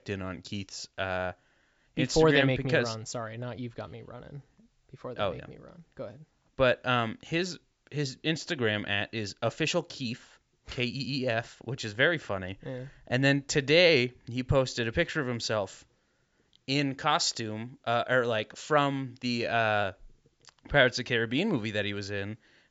in on keith's uh, before instagram they make because... me run sorry not you've got me running before they oh, make yeah. me run go ahead but um, his his instagram at is official keef k-e-e-f which is very funny yeah. and then today he posted a picture of himself in costume, uh, or like from the uh, Pirates of the Caribbean movie that he was in,